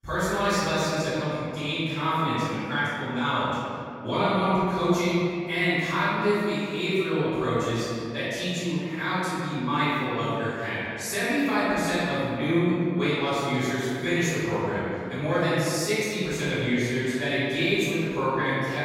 personalized lessons that help you gain confidence and a practical knowledge. One-on-one coaching and cognitive behavioral approaches that teach you how to be mindful of your habit. 75% of noom weight loss users finished the program, and more than 60% of users that engaged with the program